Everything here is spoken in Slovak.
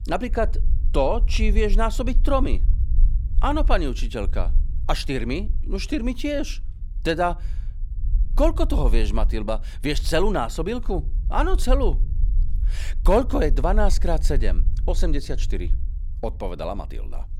Napríklad to, či vieš násobiť tromy. Áno, pani učiteľka, a štyrmi? No štyrmi tiež. Teda, koľko toho vieš, Matilba? Vieš celú násobilku? Áno, celú. Koľko je 12 x 7? 84, odpovedala Matilda.